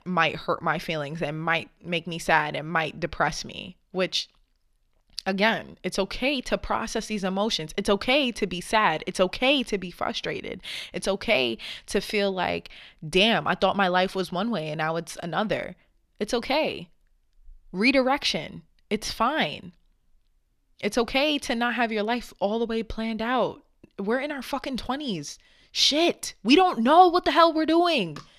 might hurt my feelings and might make me sad and might depress me which again it's okay to process these emotions it's okay to be sad it's okay to be frustrated it's okay to feel like damn i thought my life was one way and now it's another it's okay redirection it's fine it's okay to not have your life all the way planned out we're in our fucking 20s shit we don't know what the hell we're doing